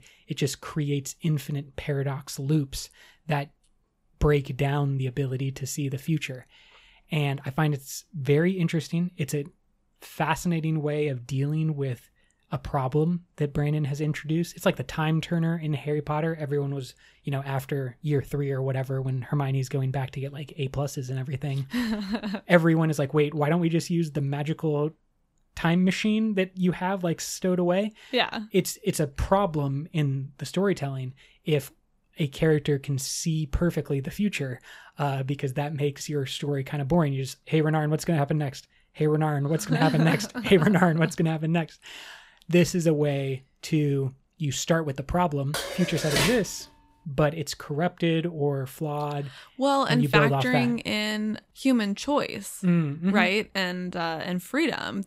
it just creates infinite paradox loops that break down the ability to see the future and i find it's very interesting it's a fascinating way of dealing with a problem that Brandon has introduced—it's like the Time Turner in Harry Potter. Everyone was, you know, after year three or whatever, when Hermione's going back to get like A pluses and everything. Everyone is like, "Wait, why don't we just use the magical time machine that you have, like stowed away?" Yeah, it's—it's it's a problem in the storytelling if a character can see perfectly the future, uh because that makes your story kind of boring. You just, "Hey Renard, what's going to happen next?" "Hey Renard, what's going to happen next?" "Hey Renard, what's going to happen next?" This is a way to you start with the problem. Future set exists, but it's corrupted or flawed. Well, and, and you factoring build in human choice, mm-hmm. right, and uh, and freedom,